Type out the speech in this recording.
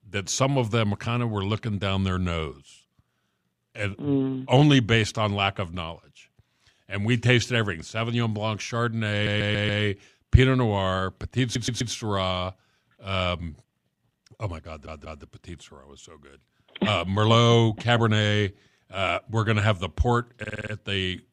that some of them kind of were looking down their nose, and mm. only based on lack of knowledge. And we tasted everything: Sauvignon Blanc, Chardonnay, Pinot Noir, Petit Sirah. Um, oh my God, the Petit Sirah was so good. Uh, Merlot, Cabernet. Uh, we're going to have the port at the